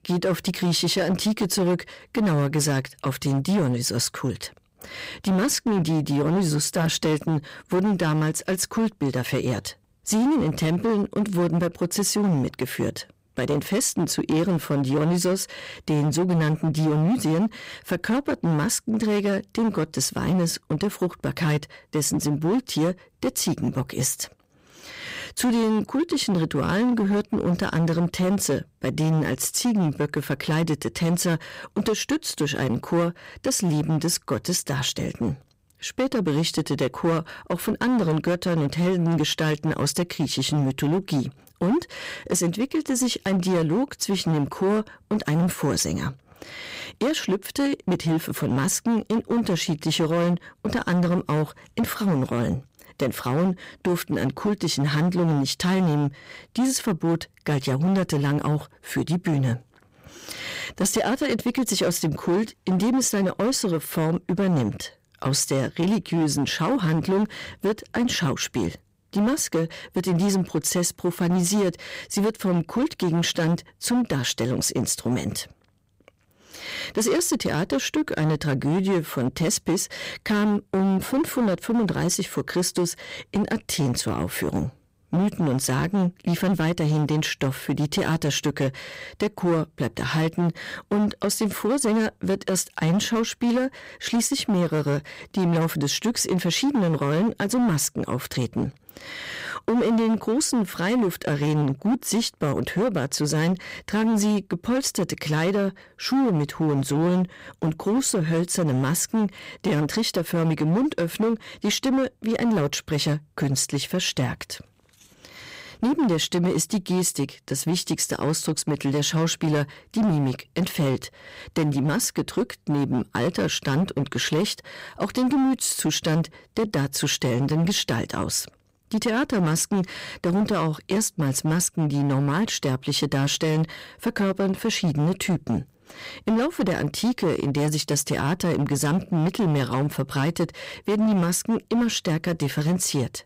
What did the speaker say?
geht auf die griechische Antike zurück, genauer gesagt auf den Dionysos Kult. Die Masken, die Dionysos darstellten, wurden damals als Kultbilder verehrt. Sie hingen in Tempeln und wurden bei Prozessionen mitgeführt. Bei den Festen zu Ehren von Dionysos, den sogenannten Dionysien, verkörperten Maskenträger den Gott des Weines und der Fruchtbarkeit, dessen Symboltier der Ziegenbock ist. Zu den kultischen Ritualen gehörten unter anderem Tänze, bei denen als Ziegenböcke verkleidete Tänzer, unterstützt durch einen Chor, das Leben des Gottes darstellten. Später berichtete der Chor auch von anderen Göttern und Heldengestalten aus der griechischen Mythologie, und es entwickelte sich ein Dialog zwischen dem Chor und einem Vorsänger. Er schlüpfte mit Hilfe von Masken in unterschiedliche Rollen, unter anderem auch in Frauenrollen. Denn Frauen durften an kultischen Handlungen nicht teilnehmen, dieses Verbot galt jahrhundertelang auch für die Bühne. Das Theater entwickelt sich aus dem Kult, indem es seine äußere Form übernimmt. Aus der religiösen Schauhandlung wird ein Schauspiel. Die Maske wird in diesem Prozess profanisiert, sie wird vom Kultgegenstand zum Darstellungsinstrument. Das erste Theaterstück, eine Tragödie von Thespis, kam um 535 vor Christus in Athen zur Aufführung. Mythen und Sagen liefern weiterhin den Stoff für die Theaterstücke. Der Chor bleibt erhalten und aus dem Vorsänger wird erst ein Schauspieler, schließlich mehrere, die im Laufe des Stücks in verschiedenen Rollen, also Masken, auftreten. Um in den großen Freiluftarenen gut sichtbar und hörbar zu sein, tragen sie gepolsterte Kleider, Schuhe mit hohen Sohlen und große hölzerne Masken, deren trichterförmige Mundöffnung die Stimme wie ein Lautsprecher künstlich verstärkt. Neben der Stimme ist die Gestik, das wichtigste Ausdrucksmittel der Schauspieler, die Mimik entfällt, denn die Maske drückt neben Alter, Stand und Geschlecht auch den Gemütszustand der darzustellenden Gestalt aus. Die Theatermasken, darunter auch erstmals Masken, die Normalsterbliche darstellen, verkörpern verschiedene Typen. Im Laufe der Antike, in der sich das Theater im gesamten Mittelmeerraum verbreitet, werden die Masken immer stärker differenziert.